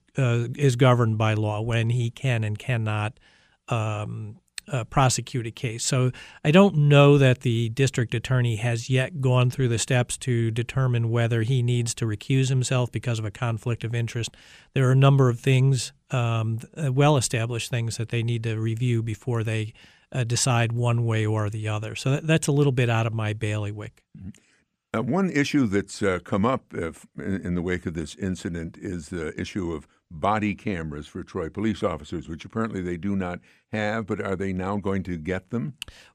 uh, is governed by law when he can and cannot. Um, uh, prosecute a case. So, I don't know that the district attorney has yet gone through the steps to determine whether he needs to recuse himself because of a conflict of interest. There are a number of things, um, well established things, that they need to review before they uh, decide one way or the other. So, that, that's a little bit out of my bailiwick. Mm-hmm. Uh, one issue that's uh, come up if in the wake of this incident is the issue of body cameras for Troy police officers, which apparently they do not have, but are they now going to get them?